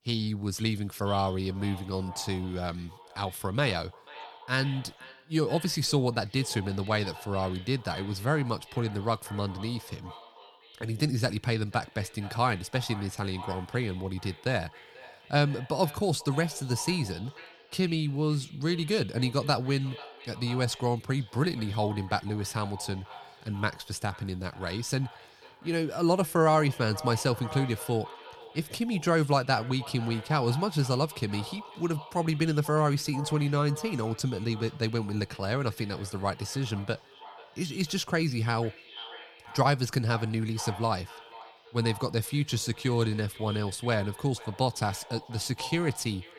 he was leaving Ferrari and moving on to um, Alfa Romeo. And you obviously saw what that did to him in the way that Ferrari did that. It was very much pulling the rug from underneath him, and he didn't exactly pay them back best in kind, especially in the Italian Grand Prix and what he did there. Um, but of course, the rest of the season, Kimi was really good, and he got that win at the US Grand Prix, brilliantly holding back Lewis Hamilton and Max Verstappen in that race. And, you know, a lot of Ferrari fans, myself included, thought, if Kimi drove like that week in, week out, as much as I love Kimi, he would have probably been in the Ferrari seat in 2019. Ultimately, they went with Leclerc and I think that was the right decision. But it's, it's just crazy how drivers can have a new lease of life when they've got their future secured in F1 elsewhere. And of course, for Bottas, the security